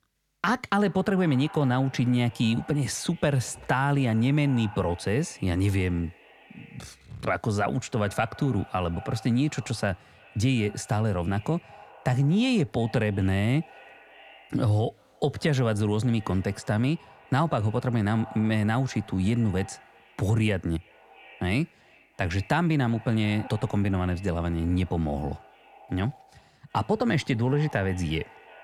Ak ale potrebujeme niekoho naučiť nejaký úplne super stály a nemenný proces, ja neviem, ako zaúčtovať faktúru, alebo proste niečo, čo sa deje stále rovnako, tak nie je potrebné ho obťažovať s rôznymi kontextami. Naopak ho potrebujeme naučiť tú jednu vec poriadne. Hej? Takže tam by nám úplne toto kombinované vzdelávanie nepomohlo. Jo? A potom ešte dôležitá vec je,